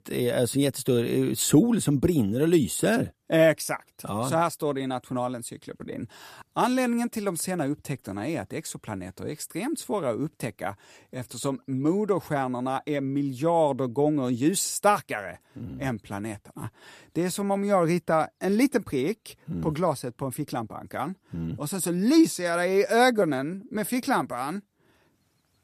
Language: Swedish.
alltså en jättestor sol som brinner och lyser. Exakt, ja. Så här står det i Nationalencyklopedin. Anledningen till de sena upptäckterna är att exoplaneter är extremt svåra att upptäcka eftersom moderstjärnorna är miljarder gånger ljusstarkare mm. än planeterna. Det är som om jag ritar en liten prick mm. på glaset på en ficklampa, mm. Och sen så lyser jag dig i ögonen med ficklampan. Då